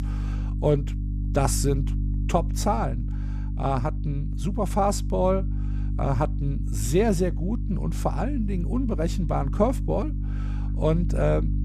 Und das sind Top-Zahlen. Er hat einen super Fastball, er hat einen sehr, sehr guten und vor allen Dingen unberechenbaren Curveball. Und